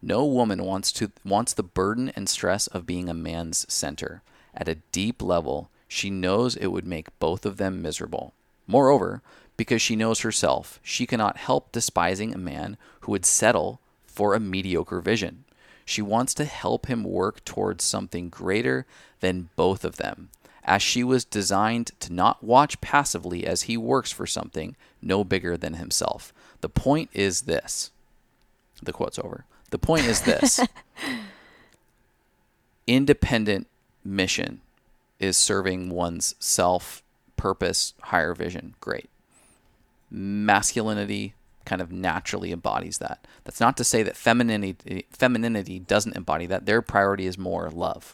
no woman wants to wants the burden and stress of being a man's center. At a deep level, she knows it would make both of them miserable. Moreover. Because she knows herself, she cannot help despising a man who would settle for a mediocre vision. She wants to help him work towards something greater than both of them, as she was designed to not watch passively as he works for something no bigger than himself. The point is this the quote's over. The point is this independent mission is serving one's self purpose, higher vision. Great. Masculinity kind of naturally embodies that. That's not to say that femininity, femininity doesn't embody that. Their priority is more love.